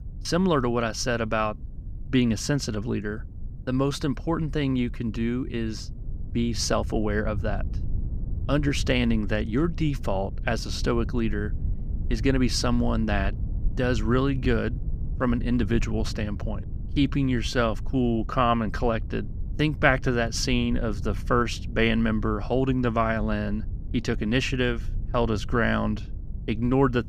similar to what I said about being a sensitive leader, the most important thing you can do is be self aware of that. Understanding that your default as a stoic leader is going to be someone that does really good from an individual standpoint. Keeping yourself cool, calm, and collected. Think back to that scene of the first band member holding the violin. He took initiative, held his ground, ignored the